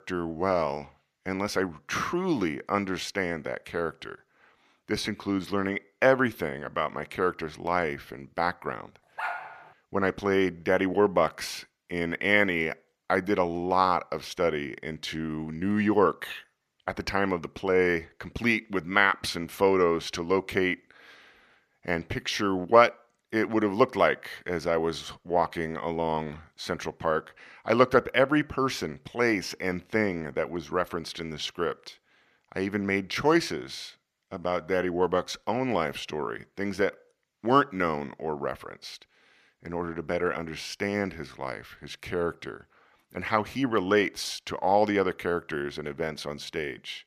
well unless I truly understand that character. This includes learning everything about my character's life and background. When I played Daddy Warbucks in Annie, I did a lot of study into New York at the time of the play, complete with maps and photos to locate and picture what it would have looked like as I was walking along Central Park. I looked up every person, place, and thing that was referenced in the script. I even made choices about Daddy Warbuck's own life story, things that weren't known or referenced, in order to better understand his life, his character. And how he relates to all the other characters and events on stage.